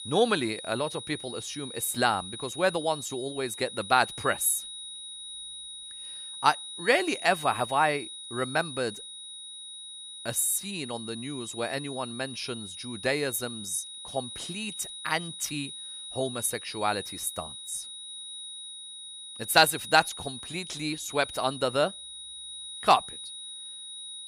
Normally, a lot of people assume Islam because we're the ones who always get the bad press. I rarely ever have I remembered a scene on the news where anyone mentions Judaism's complete anti-homosexuality stance it's as if that's completely swept under the carpet